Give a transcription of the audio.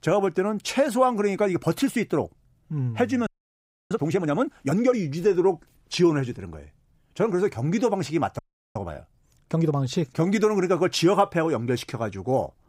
제가 볼 때는 최소한 그러니까 이게 버틸 수 있도록 음. 해주면서 동시에 뭐냐면 연결이 유지되도록 지원을 해줘야 되는 거예요. 저 그래서 경기도 방식이 맞다고 봐요 경기도 방식 경기도는 그러니까 그걸 지역 화폐하고 연결시켜 가지고